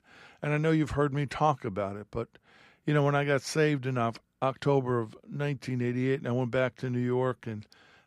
and I know you've heard me talk about it, but you know, when I got saved in October of 1988, and I went back to New York, and